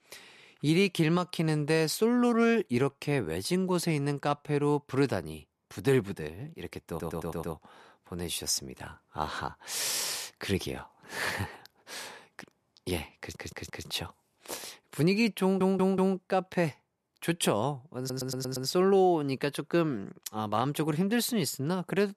일이 길 막히는데 솔로를 이렇게 외진 곳에 있는 카페로 부르다니, 부들부들 이렇게 또 보내주셨습니다. 아하, 그러게요. 그, 예, 그렇죠. 분위기 좋은 카페 좋죠. 솔로니까 조금 아, 마음적으로 힘들 수는 있었나? 그래도